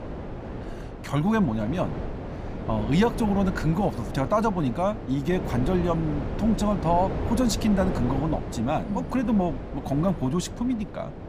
결국엔 뭐냐면, 어 의학적으로는 근거 없었어요. 제가 따져보니까 이게 관절염 통증을 더 호전시킨다는 근거는 없지만 음. 뭐 그래도 뭐 건강 보조 식품이니까